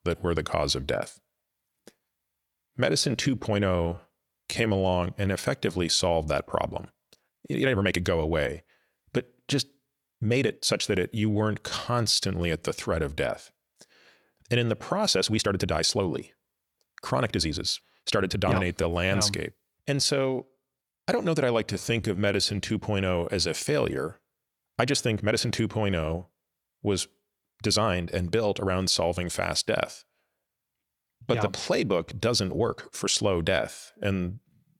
that were the cause of death medicine 2.0 came along and effectively solved that problem you never make it go away but just made it such that it you weren't constantly at the threat of death and in the process we started to die slowly chronic diseases started to dominate yeah, the landscape yeah. and so i don't know that i like to think of medicine 2.0 as a failure i just think medicine 2.0 was designed and built around solving fast death but yeah. the playbook doesn't work for slow death and